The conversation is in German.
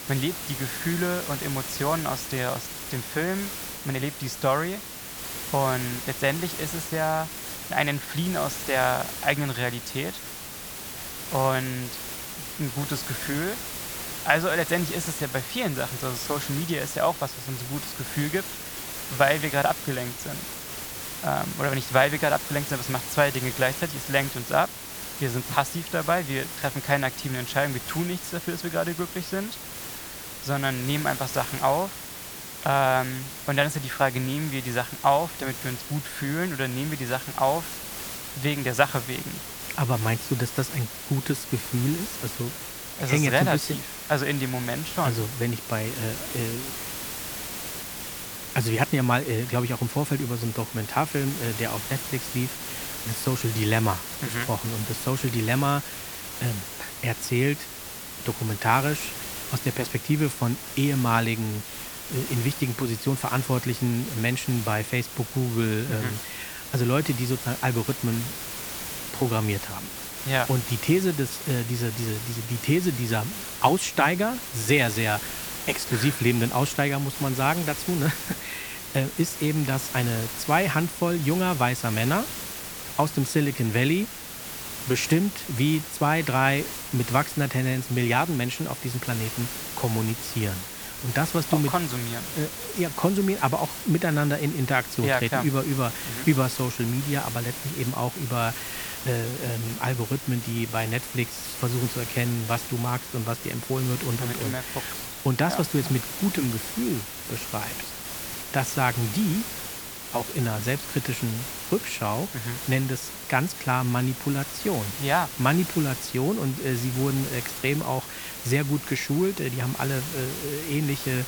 Man lebt die Gefühle und Emotionen aus, der, aus dem Film. Man erlebt die Story. Und letztendlich ist es ja ein Fliehen aus der eigenen Realität und ein gutes Gefühl. Also letztendlich ist es ja bei vielen Sachen so. Also Social Media ist ja auch was, was uns ein gutes Gefühl gibt, weil wir gerade abgelenkt sind. Oder nicht weil wir gerade abgelenkt sind, aber es macht zwei Dinge gleichzeitig: Es lenkt uns ab. Wir sind passiv dabei. Wir treffen keine aktiven Entscheidungen. Wir tun nichts dafür, dass wir gerade glücklich sind, sondern nehmen einfach Sachen auf. Und dann ist ja die Frage: Nehmen wir die Sachen auf, damit wir uns gut fühlen, oder nehmen wir die Sachen auf wegen der Sache wegen? Aber meinst du, dass das ein gutes Gefühl ist? Also es hängt relativ. Ein bisschen, also in dem Moment schon. Also, wenn ich bei. Äh, äh, also, wir hatten ja mal, äh, glaube ich, auch im Vorfeld über so einen Dokumentarfilm, äh, der auf Netflix lief: The Social Dilemma mhm. gesprochen. Und The Social Dilemma äh, erzählt dokumentarisch aus der Perspektive von ehemaligen, äh, in wichtigen Positionen verantwortlichen Menschen bei Facebook, Google. Mhm. Äh, also, Leute, die sozusagen Algorithmen programmiert haben. Ja. Und die These, des, äh, diese, diese, diese, die These dieser Aussteiger, sehr, sehr exklusiv lebenden Aussteiger, muss man sagen dazu, ne? äh, ist eben, dass eine zwei Handvoll junger weißer Männer aus dem Silicon Valley bestimmt wie zwei, drei mit wachsender Tendenz Milliarden Menschen auf diesem Planeten. Kommunizieren und das, was auch du mit konsumieren, äh, ja konsumieren, aber auch miteinander in Interaktion ja, treten über, über, mhm. über Social Media, aber letztlich eben auch über äh, äm, Algorithmen, die bei Netflix versuchen zu erkennen, was du magst und was dir empfohlen wird und Damit und, und. Du mehr guckst. und das, ja. was du jetzt mit gutem Gefühl beschreibst, das sagen die auch in einer selbstkritischen Rückschau mhm. nennen das ganz klar Manipulation. Ja. Manipulation und äh, sie wurden extrem auch sehr gut geschult. Äh, die haben alle äh, ähnliche